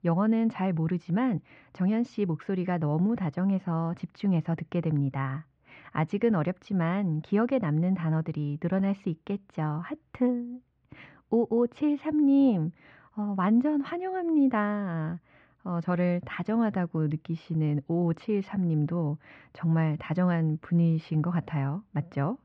영어는 잘 모르지만 정현 씨 목소리가 너무 다정해서 집중해서 듣게 됩니다. 아직은 어렵지만 기억에 남는 단어들이 늘어날 수 있겠죠. 하트. 5573님. 어, 완전 환영합니다. 어, 저를 다정하다고 느끼시는 5573님도 정말 다정한 분이신 것 같아요. 맞죠?